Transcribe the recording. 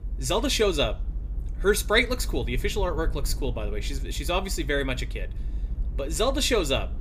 zelda shows up her sprite looks cool the official artwork looks cool by the way she's she's obviously very much a kid but zelda shows up